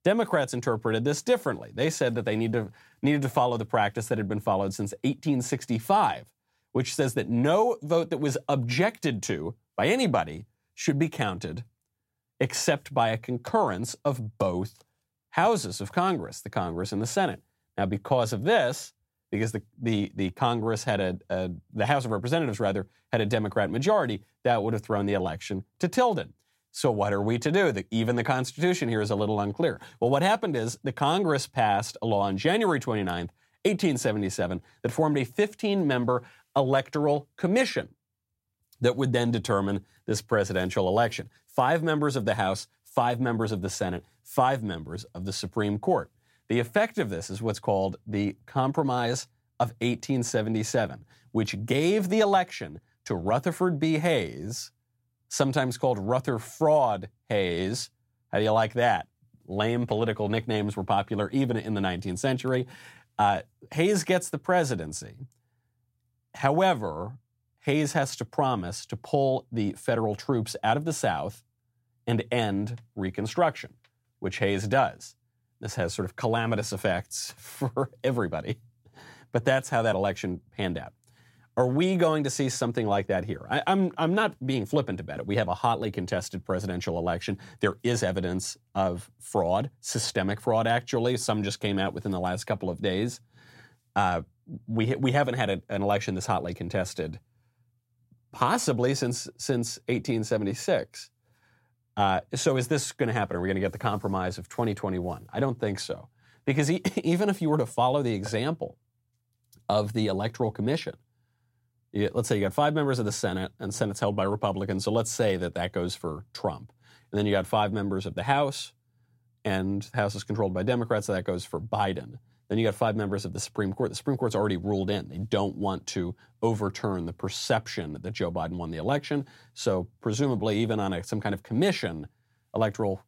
Democrats interpreted this differently. They said that they need to, needed to follow the practice that had been followed since 1865, which says that no vote that was objected to by anybody should be counted except by a concurrence of both houses of congress the congress and the senate now because of this because the the, the congress had a, a the house of representatives rather had a democrat majority that would have thrown the election to tilden so what are we to do the, even the constitution here is a little unclear well what happened is the congress passed a law on january 29th 1877 that formed a 15 member electoral commission that would then determine this presidential election five members of the house Five members of the Senate, five members of the Supreme Court. The effect of this is what's called the Compromise of 1877, which gave the election to Rutherford B. Hayes, sometimes called Ruther Fraud Hayes. How do you like that? Lame political nicknames were popular even in the 19th century. Uh, Hayes gets the presidency. However, Hayes has to promise to pull the federal troops out of the South. And end Reconstruction, which Hayes does. This has sort of calamitous effects for everybody, but that's how that election panned out. Are we going to see something like that here? I, I'm, I'm not being flippant about it. We have a hotly contested presidential election. There is evidence of fraud, systemic fraud, actually. Some just came out within the last couple of days. Uh, we, we haven't had a, an election this hotly contested, possibly since, since 1876. Uh, so is this going to happen? Are we going to get the compromise of 2021? I don't think so. Because he, even if you were to follow the example of the Electoral commission, you get, let's say you got five members of the Senate and Senate's held by Republicans. So let's say that that goes for Trump. And then you got five members of the House and the House is controlled by Democrats, so that goes for Biden. Then you got five members of the Supreme Court. The Supreme Court's already ruled in; they don't want to overturn the perception that Joe Biden won the election. So presumably, even on a, some kind of commission, electoral